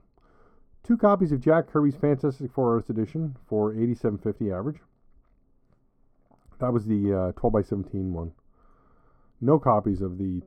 Two copies of Jack Kirby's Fantastic Four Artist Edition for $87.50 average. That was the 12 by 17 one. No copies of the